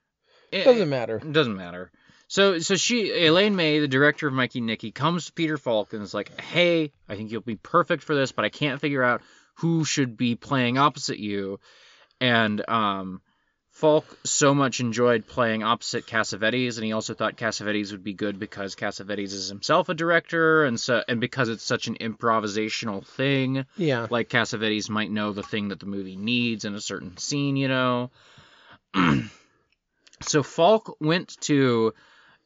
Doesn't it doesn't matter. It doesn't matter. So, so she Elaine May, the director of Mikey Nikki, comes to Peter Falk and is like, "Hey, I think you'll be perfect for this, but I can't figure out who should be playing opposite you." And um. Falk so much enjoyed playing opposite Cassavetes and he also thought Cassavetes would be good because Cassavetes is himself a director and so, and because it's such an improvisational thing. Yeah. Like Cassavetes might know the thing that the movie needs in a certain scene, you know. so Falk went to